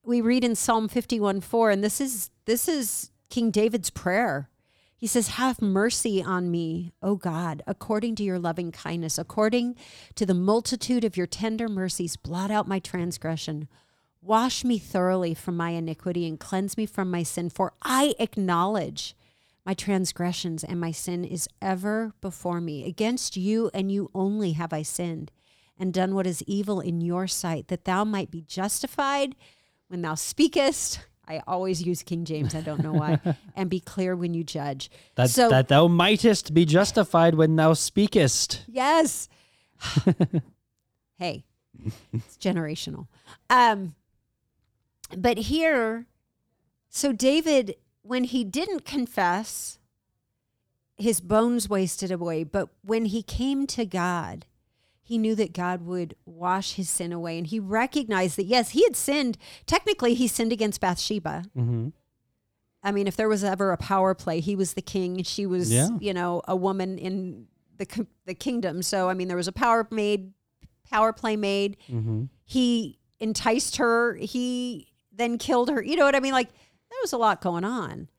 we read in psalm 51 4 and this is this is king david's prayer he says, Have mercy on me, O God, according to your loving kindness, according to the multitude of your tender mercies. Blot out my transgression. Wash me thoroughly from my iniquity and cleanse me from my sin. For I acknowledge my transgressions and my sin is ever before me. Against you and you only have I sinned and done what is evil in your sight, that thou might be justified when thou speakest. I always use King James. I don't know why. and be clear when you judge. So, that thou mightest be justified when thou speakest. Yes. hey, it's generational. Um, but here, so David, when he didn't confess, his bones wasted away. But when he came to God, he knew that God would wash his sin away. And he recognized that, yes, he had sinned. Technically, he sinned against Bathsheba. Mm-hmm. I mean, if there was ever a power play, he was the king. She was, yeah. you know, a woman in the, the kingdom. So, I mean, there was a power made, power play made. Mm-hmm. He enticed her. He then killed her. You know what I mean? Like, there was a lot going on.